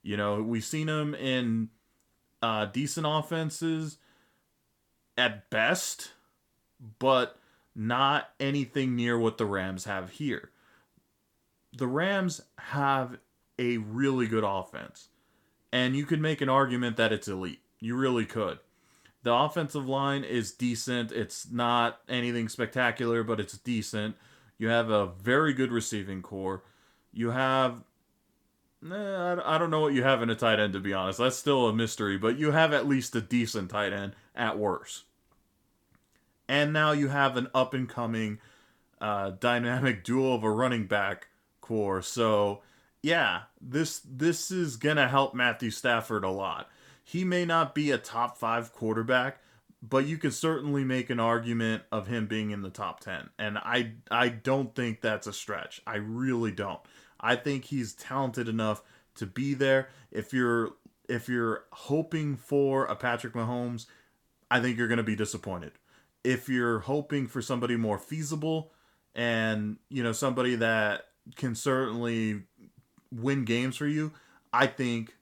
You know, we've seen him in uh decent offenses at best, but not anything near what the Rams have here. The Rams have a really good offense, and you could make an argument that it's elite. You really could. The offensive line is decent. It's not anything spectacular, but it's decent. You have a very good receiving core. You have. Eh, I don't know what you have in a tight end, to be honest. That's still a mystery, but you have at least a decent tight end at worst. And now you have an up and coming uh, dynamic duel of a running back core. So, yeah, this this is going to help Matthew Stafford a lot. He may not be a top five quarterback, but you can certainly make an argument of him being in the top 10 and I, I don't think that's a stretch. I really don't. I think he's talented enough to be there. If you're if you're hoping for a Patrick Mahomes, I think you're gonna be disappointed. If you're hoping for somebody more feasible and you know somebody that can certainly win games for you, I think